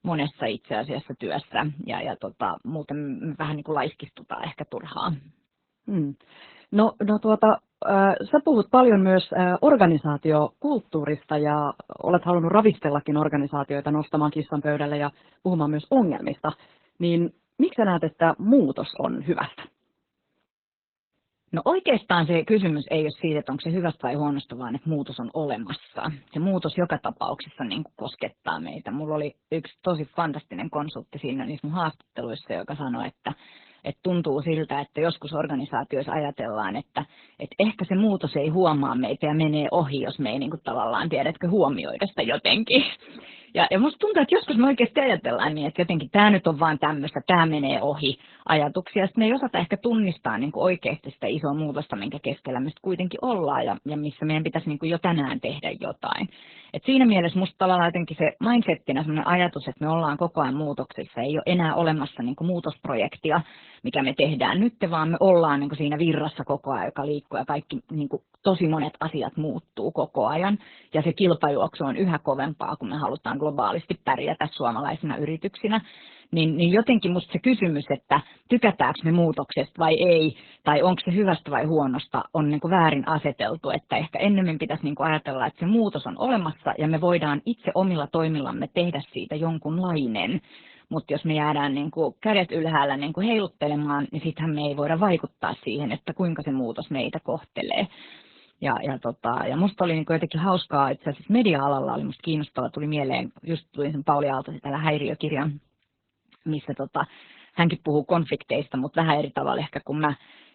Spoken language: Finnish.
monessa itse asiassa työssä ja, ja tota, muuten me vähän niin kuin, laiskistutaan ehkä turhaan. Hmm. No, no tuota... Sä puhut paljon myös organisaatiokulttuurista ja olet halunnut ravistellakin organisaatioita nostamaan kissan pöydälle ja puhumaan myös ongelmista. Niin miksi sä näet, että muutos on hyvästä? No oikeastaan se kysymys ei ole siitä, että onko se hyvästä vai huonosta, vaan että muutos on olemassa. Se muutos joka tapauksessa niin kuin koskettaa meitä. Mulla oli yksi tosi fantastinen konsultti siinä niissä mun haastatteluissa, joka sanoi, että et tuntuu siltä, että joskus organisaatioissa ajatellaan, että, että ehkä se muutos ei huomaa meitä ja menee ohi, jos me ei niinku tavallaan tiedetkö huomioida sitä jotenkin. Ja musta tuntuu, että joskus me oikeasti ajatellaan niin, että jotenkin tämä nyt on vaan tämmöistä, tämä menee ohi ajatuksia. Ja me ei osata ehkä tunnistaa niin kuin oikeasti sitä isoa muutosta, minkä keskellä me sitten kuitenkin ollaan ja, ja missä meidän pitäisi niin kuin jo tänään tehdä jotain. Et siinä mielessä musta tavallaan jotenkin se mindsettinä semmoinen ajatus, että me ollaan koko ajan muutoksessa. Ei ole enää olemassa niin kuin muutosprojektia, mikä me tehdään nyt, vaan me ollaan niin kuin siinä virrassa koko ajan, joka liikkuu ja kaikki niin – Tosi monet asiat muuttuu koko ajan ja se kilpajuoksu on yhä kovempaa, kun me halutaan globaalisti pärjätä suomalaisina yrityksinä. Niin, niin jotenkin musta se kysymys, että tykätäänkö me muutoksesta vai ei, tai onko se hyvästä vai huonosta, on niinku väärin aseteltu. että Ehkä ennemmin pitäisi niinku ajatella, että se muutos on olemassa ja me voidaan itse omilla toimillamme tehdä siitä jonkunlainen. Mutta jos me jäädään niinku kädet ylhäällä niinku heiluttelemaan, niin sittenhän me ei voida vaikuttaa siihen, että kuinka se muutos meitä kohtelee – ja, ja, tota, ja, musta oli niinku jotenkin hauskaa, itse asiassa media-alalla oli musta kiinnostavaa, tuli mieleen, just luin sen Pauli Aaltosi täällä häiriökirjan, missä tota, hänkin puhuu konflikteista, mutta vähän eri tavalla ehkä kuin mä.